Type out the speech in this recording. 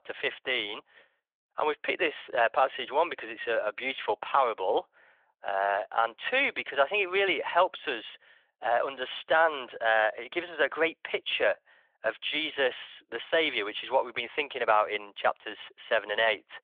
15. and we've picked this uh, passage one because it's a, a beautiful parable uh, and two because i think it really helps us uh, understand, uh, it gives us a great picture. Of Jesus the Saviour, which is what we've been thinking about in chapters seven and eight.